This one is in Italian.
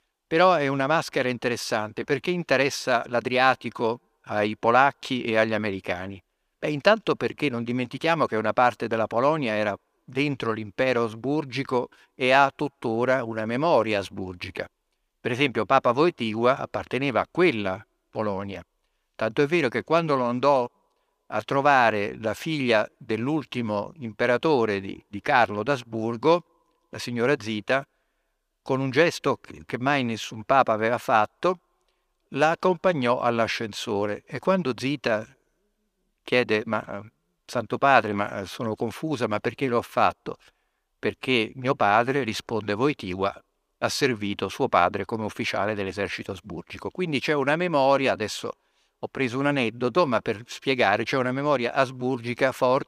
però è una maschera interessante, perché interessa l'Adriatico ai polacchi e agli americani? Beh, intanto perché non dimentichiamo che una parte della Polonia era dentro l'impero asburgico e ha tuttora una memoria asburgica. Per esempio Papa Voitigua apparteneva a quella Polonia. Tanto è vero che quando lo andò a trovare la figlia dell'ultimo imperatore di, di Carlo d'Asburgo, la signora Zita, con un gesto che mai nessun papa aveva fatto, la accompagnò all'ascensore. E quando Zita chiede... Ma, santo padre ma sono confusa ma perché l'ho fatto perché mio padre risponde voetiva ha servito suo padre come ufficiale dell'esercito asburgico quindi c'è una memoria adesso ho preso un aneddoto ma per spiegare c'è una memoria asburgica